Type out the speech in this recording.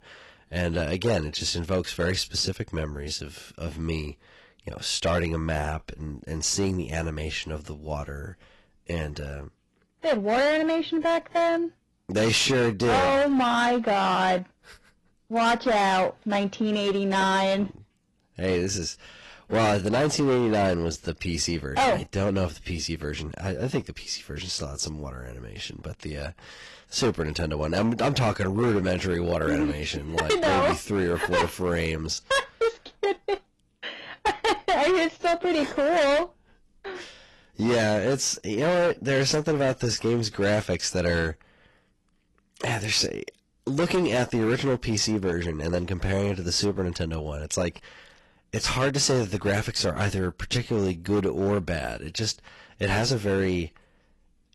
and uh, again, it just invokes very specific memories of of me, you know, starting a map and and seeing the animation of the water, and uh, they had water animation back then. They sure did. Oh my God! Watch out, 1989. hey, this is. Well, the nineteen eighty nine was the PC version. Oh. I don't know if the PC version I, I think the PC version still had some water animation, but the uh, Super Nintendo one. I'm I'm talking rudimentary water animation, like I know. maybe three or four frames. I'm just kidding. I mean it's still pretty cool. Yeah, it's you know what there's something about this game's graphics that are Yeah, they're so, looking at the original PC version and then comparing it to the Super Nintendo one, it's like it's hard to say that the graphics are either particularly good or bad it just it has a very